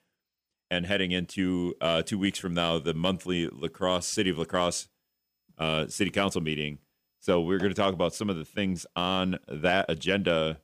and heading into uh, two weeks from now, the monthly Lacrosse City of Lacrosse uh, City Council meeting. So, we're going to talk about some of the things on that agenda.